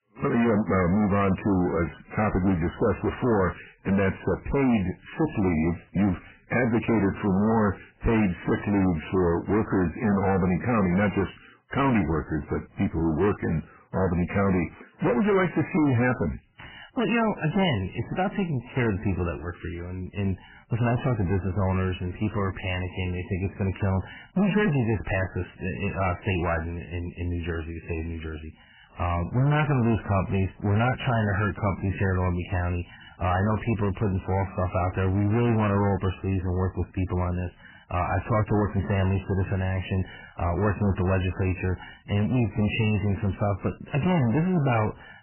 mm. let me uh, move on to a topic we've discussed before and that's a paid sick leave you've advocated for more paid sick leave for workers in albany county not just County workers, but people who work in Albany County. What would you like to see happen? Well, you know, again, it's about taking care of the people that work for you. And and listen, I've talked to business owners, and people are panicking. They think it's going to kill them. New Jersey just passed this uh, statewide in, in, in New Jersey, the state of New Jersey. Um, we're not going to lose companies. We're not trying to hurt companies here in Albany County. Uh, I know people are putting false stuff out there. We really want to roll up our sleeves and work with people on this. Uh, I've talked to Working Family Citizen Action, uh, working with the legislature, and we've been changing some stuff. But again, this is about